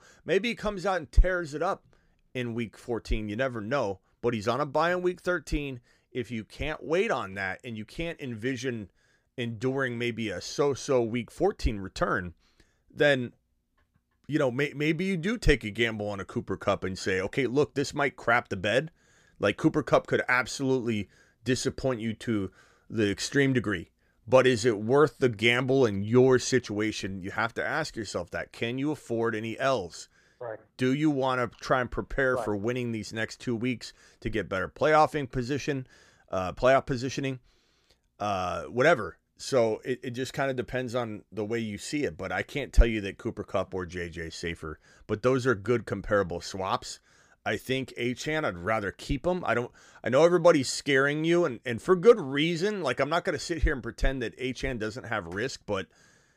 maybe he comes out and tears it up in week 14 you never know but he's on a buy-in week 13 if you can't wait on that and you can't envision enduring maybe a so-so week 14 return then you know, may, maybe you do take a gamble on a Cooper Cup and say, Okay, look, this might crap the bed. Like Cooper Cup could absolutely disappoint you to the extreme degree. But is it worth the gamble in your situation? You have to ask yourself that. Can you afford any L's? Right. Do you wanna try and prepare right. for winning these next two weeks to get better playoffing position, uh playoff positioning? Uh, whatever. So it, it just kind of depends on the way you see it. but I can't tell you that Cooper cup or JJ is safer, but those are good comparable swaps. I think Achan I'd rather keep them I don't I know everybody's scaring you and and for good reason, like I'm not gonna sit here and pretend that A-Chan doesn't have risk but